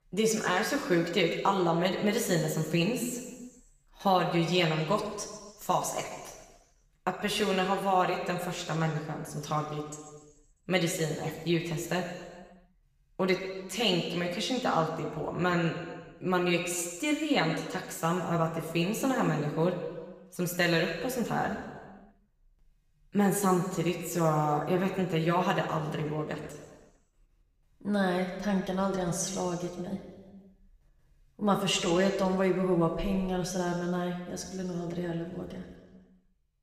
Det som är så sjukt är att alla mediciner som finns har ju genomgått fas 1. Att personer har varit den första människan som tagit medicinen efter ljudtester. Och det tänker man ju kanske inte alltid på men man är ju extremt tacksam över att det finns sådana här människor som ställer upp på sånt här. Men samtidigt så, jag vet inte, jag hade aldrig vågat. Nej, tanken har aldrig ens slagit mig. Och man förstår ju att de var i behov av pengar och sådär men nej, jag skulle nog aldrig heller våga.